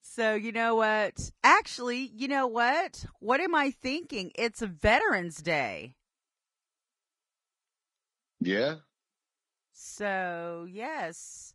So, you know what? Actually, you know what? What am I thinking? It's Veterans Day. Yeah. So, yes.